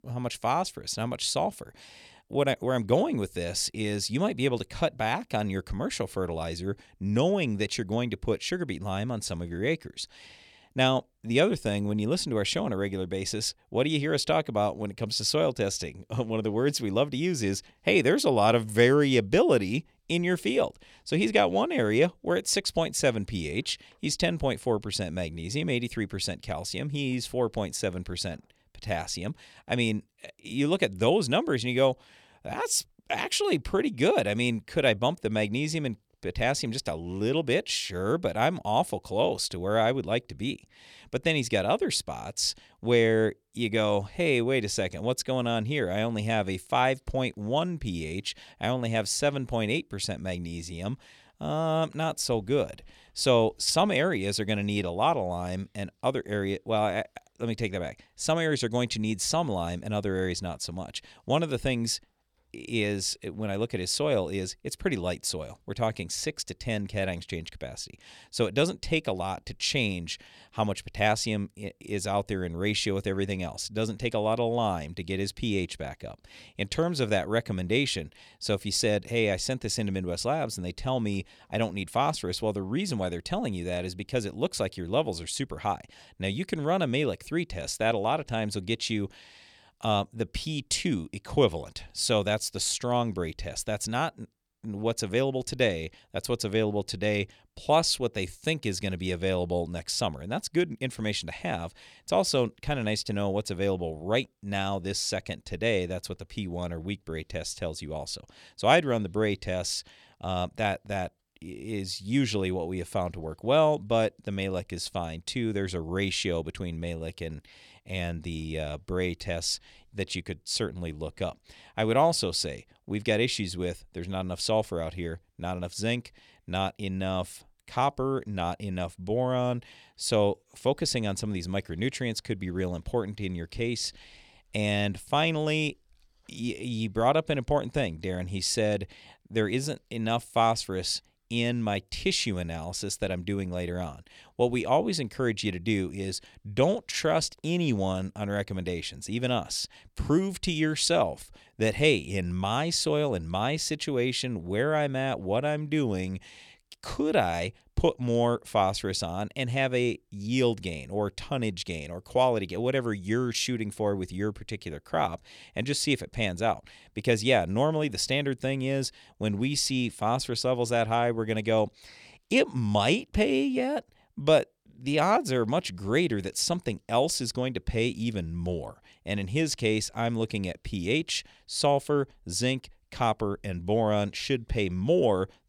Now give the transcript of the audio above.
how much phosphorus and how much sulfur. What I, where I'm going with this is you might be able to cut back on your commercial fertilizer knowing that you're going to put sugar beet lime on some of your acres. Now, the other thing, when you listen to our show on a regular basis, what do you hear us talk about when it comes to soil testing? One of the words we love to use is hey, there's a lot of variability in your field. So he's got one area where it's 6.7 pH, he's 10.4% magnesium, 83% calcium, he's 4.7%. Potassium. I mean, you look at those numbers and you go, that's actually pretty good. I mean, could I bump the magnesium and potassium just a little bit? Sure, but I'm awful close to where I would like to be. But then he's got other spots where you go, hey, wait a second, what's going on here? I only have a 5.1 pH, I only have 7.8% magnesium. Uh, Not so good. So some areas are going to need a lot of lime, and other areas, well, I let me take that back. Some areas are going to need some lime, and other areas not so much. One of the things. Is when I look at his soil is it's pretty light soil. We're talking six to ten cations exchange capacity, so it doesn't take a lot to change how much potassium is out there in ratio with everything else. It doesn't take a lot of lime to get his pH back up. In terms of that recommendation, so if you said, hey, I sent this into Midwest Labs and they tell me I don't need phosphorus, well, the reason why they're telling you that is because it looks like your levels are super high. Now you can run a malic three test that a lot of times will get you. Uh, the P two equivalent, so that's the Strong Bray test. That's not what's available today. That's what's available today, plus what they think is going to be available next summer, and that's good information to have. It's also kind of nice to know what's available right now, this second, today. That's what the P one or Weak Bray test tells you. Also, so I'd run the Bray tests. Uh, that that. Is usually what we have found to work well, but the Malik is fine too. There's a ratio between Malik and, and the uh, Bray tests that you could certainly look up. I would also say we've got issues with there's not enough sulfur out here, not enough zinc, not enough copper, not enough boron. So focusing on some of these micronutrients could be real important in your case. And finally, y- you brought up an important thing, Darren. He said there isn't enough phosphorus. In my tissue analysis that I'm doing later on, what we always encourage you to do is don't trust anyone on recommendations, even us. Prove to yourself that, hey, in my soil, in my situation, where I'm at, what I'm doing, could I? Put more phosphorus on and have a yield gain or tonnage gain or quality gain, whatever you're shooting for with your particular crop, and just see if it pans out. Because, yeah, normally the standard thing is when we see phosphorus levels that high, we're going to go, it might pay yet, but the odds are much greater that something else is going to pay even more. And in his case, I'm looking at pH, sulfur, zinc. Copper and boron should pay more